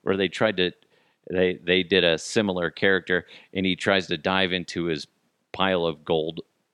where they tried to they they did a similar character and he tries to dive into his pile of gold